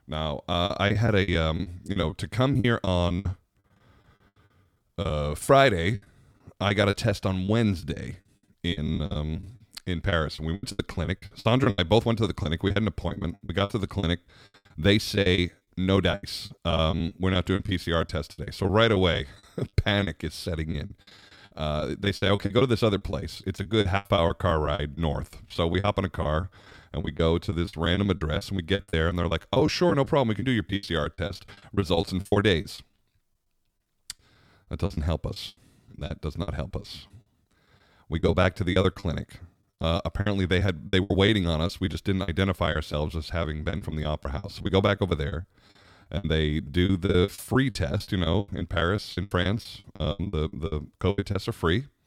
Now uh, I had a um, you know to come here on. Uh, Friday, I got a test on Wednesday in um, in Paris. We went to the clinic. Sandra and I both went to the clinic. We had an appointment. We got to the clinic. They say no dice. Um, we're not doing PCR tests today. So right away, panic is setting in. Uh, they say, okay, go to this other place. It's a good half hour car ride north. So we hop in a car and we go to this random address and we get there and they're like, oh sure, no problem. We can do your PCR test. Results in four days that doesn't help us that does not help us we go back to the other clinic uh, apparently they had they were waiting on us we just didn't identify ourselves as having been from the opera house so we go back over there and they do the free test you know in paris in france um, the, the covid tests are free